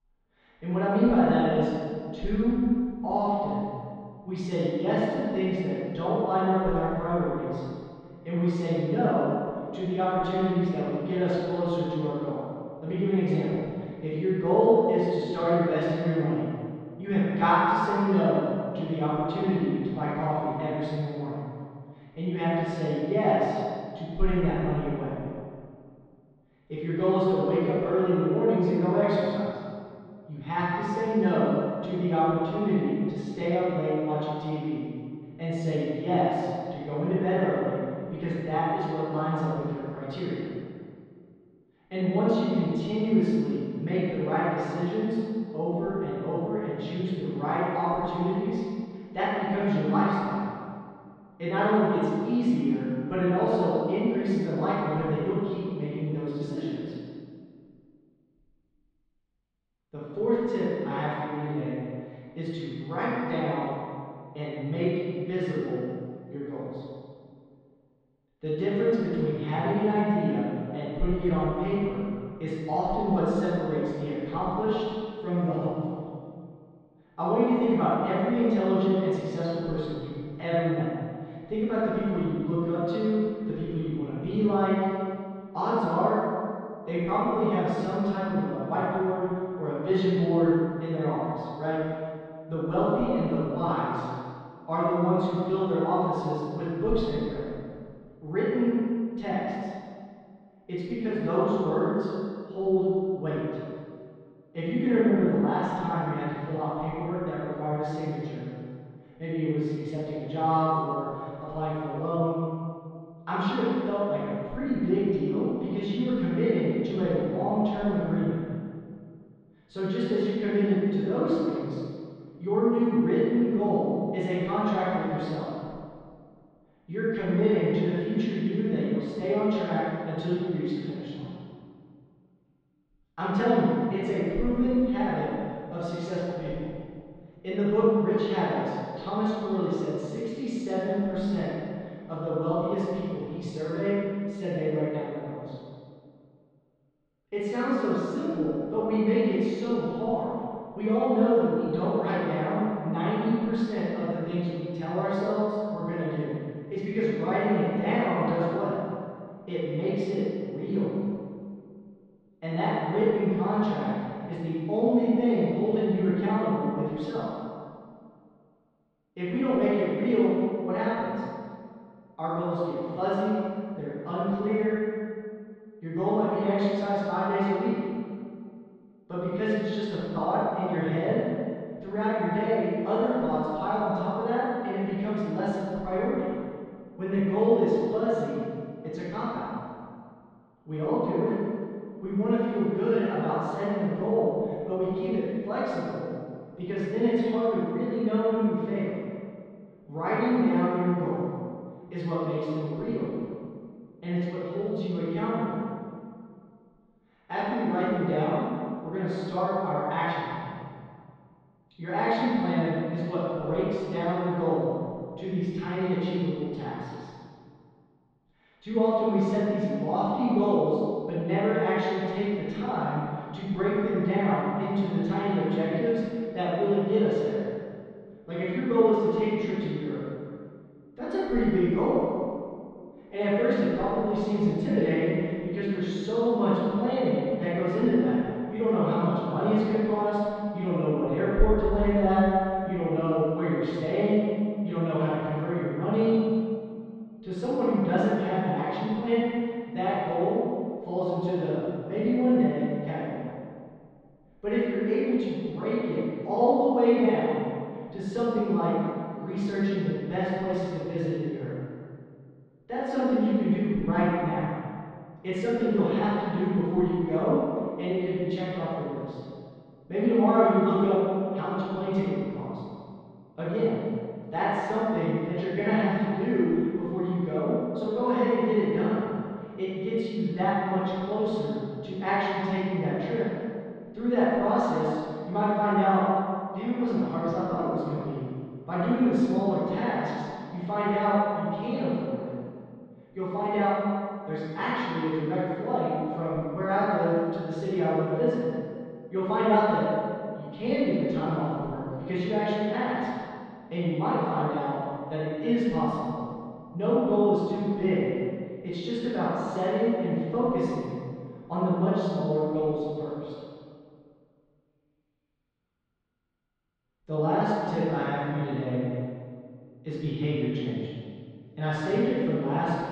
And what I mean by that is, too often we say yes to things that don't line up with our priorities and we say no to the opportunities that would get us closer to our goal. Let me give you an example. If your goal is to start investing your money, you have got to say no to the opportunity to buy coffee every single morning. And you have to say yes to putting that money away. If your goal is to wake up early in the mornings and go exercise, you have to say no to the opportunity to stay up late watching TV and say yes to going to bed early because that is what lines up with your criteria. And once you continuously make the right decisions over and over and choose the right opportunities, that becomes your lifestyle. It not only gets easier, but it also increases the likelihood that you'll keep making those decisions. The fourth tip I have for you today is to write down and make visible your goals. The difference between having an idea. And putting it on paper is often what separates the accomplished from the hopeful. I want you to think about every intelligent and successful person you've ever met. Think about the people you look up to, the people you want to be like. Odds are they probably have some type of a whiteboard or a vision board in their office, right? The wealthy and the wise are the ones who fill their offices with books they've read, written texts. It's because those words hold weight. If you can remember the last time you had to fill out paperwork that required a signature, maybe it was accepting a job or applying for a loan, I'm sure it felt like a pretty big deal because you were committing to a long term agreement. So, just as you committed to those things, your new written goal is a contract with yourself. You're committing to the future you that you'll stay on track until you reach the finish line. I'm telling you, it's a proven habit of successful people. In the book Rich Habits, Thomas Corley said 67% of the wealthiest people he surveyed said they write down their goals. It sounds so simple, but we make it so hard. We all know that we don't write down 90% of the things we tell ourselves we're going to do. It's because writing it down does what? It makes it real. And that written contract is the only thing holding you accountable with yourself. If we don't make it real, what happens? Our goals get fuzzy, they're unclear. Your goal might be to exercise five days a week, but because it's just a thought in your head, throughout your day, other thoughts pile on top of that and it becomes less of a priority. When the goal is fuzzy, it's a cop out. We all do it. We want to feel good about setting a goal, but we keep it flexible because then it's hard to really know when we fail. Writing down your goal is what makes them real, and it's what holds you accountable. After we write them down, we're going to start our action plan. Your action plan is what breaks down the goal. To these tiny achievable tasks. Too often we set these lofty goals but never actually take the time to break them down into the tiny objectives that really get us there. Like if your goal is to take a trip to Europe, that's a pretty big goal. And at first it probably seems intimidating because there's so much planning that goes into that. You don't know how much money it's gonna cost, you don't know what airport to land at, you don't know where you're staying. You don't know how to convert your money. To someone who doesn't have an action plan, that goal falls into the maybe one day category. But if you're able to break it all the way down to something like researching the best places to visit in Europe, that's something you can do right now. It's something you'll have to do before you go, and it could be checked off your list. Maybe tomorrow you look up how much a plane ticket would cost. Again, that's something that you're going to have to do before you go, so go ahead and get it done. It gets you that much closer to actually taking that trip. Through that process, you might find out, damn, it wasn't as hard as I thought it was going to be. By doing the smaller tasks, you find out you can afford it. You'll find out there's actually a direct flight from where I live to the city I want to visit. You'll find out that you can get the time off work because you actually asked. And you might find out that it is possible. No goal is too big. It's just about setting and focusing on the much smaller goals first. The last tip I have for you today is behavior change. And I saved it for last